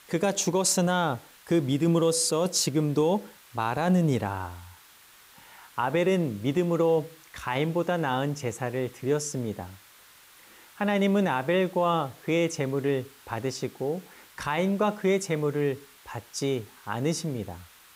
그가 죽었으나 그 믿음으로써 지금도 말하느니라. 아벨은 믿음으로 가인보다 나은 제사를 드렸습니다. 하나님은 아벨과 그의 재물을 받으시고 가인과 그의 재물을 받지 않으십니다.